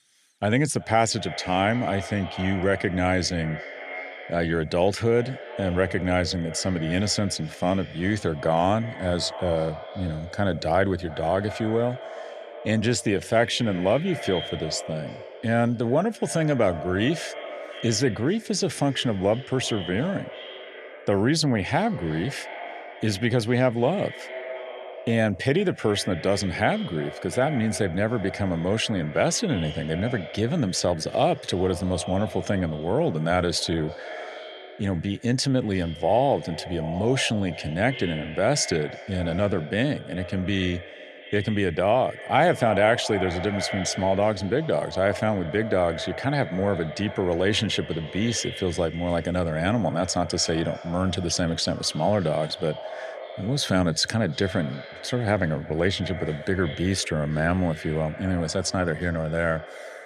i think it's the passage of time i think you recognizing uh, your adulthood and recognizing that some of the innocence and fun of youth are gone as uh, you know kind of died with your dog if you will and just the affection and love you feel for this thing. And the wonderful thing about grief is that grief is a function of love persevering. The reason we have grief is because we have love. And pity the person that doesn't have grief because that means they've never become emotionally invested in anything. They've never given themselves up to what is the most wonderful thing in the world and that is to you know be intimately involved and to be emotionally connected and invested in another being and it can be it can be a dog i have found actually there's a difference between small dogs and big dogs i have found with big dogs you kind of have more of a deeper relationship with a beast it feels like more like another animal and that's not to say you don't mourn to the same extent with smaller dogs but i've always found it's kind of different sort of having a relationship with a bigger beast or a mammal if you will anyways that's neither here nor there